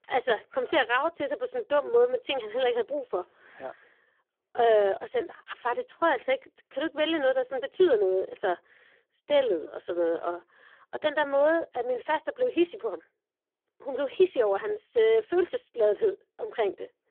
Altså kom ja. til at rave til sig på sådan en dum måde med ting, han heller ikke havde brug for. Ja. Øh, og så far, det tror jeg altså. ikke. Kan du ikke vælge noget, der sådan betyder noget? Altså stillet og sådan noget. Og, og den der måde, at min faster blev hisse på ham. Hun blev hissig over hans øh, følelsesladethed omkring det.